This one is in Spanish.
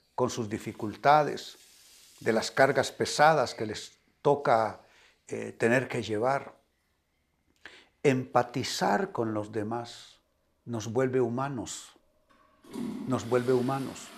con sus dificultades, de las cargas pesadas que les toca eh, tener que llevar. Empatizar con los demás nos vuelve humanos. Nos vuelve humanos.